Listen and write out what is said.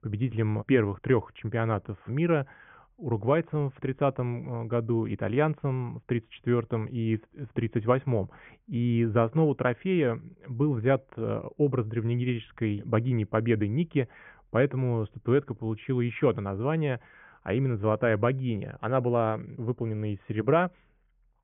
победителем первых трех чемпионатов мира уругвайцам в 30-м году, итальянцам в 34-м и в 38-м. И за основу трофея был взят образ древнегреческой богини Победы Ники, поэтому статуэтка получила еще одно название, а именно «Золотая богиня». Она была выполнена из серебра,